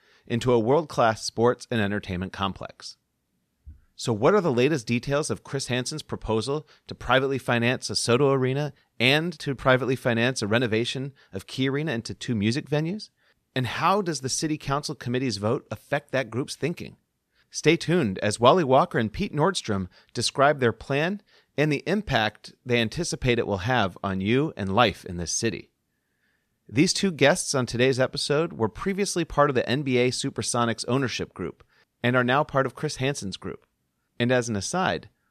into a world class sports and entertainment complex. So, what are the latest details of Chris Hansen's proposal to privately finance a Soto Arena and to privately finance a renovation of Key Arena into two music venues? And how does the City Council Committee's vote affect that group's thinking? Stay tuned as Wally Walker and Pete Nordstrom describe their plan. And the impact they anticipate it will have on you and life in this city. These two guests on today's episode were previously part of the NBA Supersonics ownership group and are now part of Chris Hansen's group. And as an aside,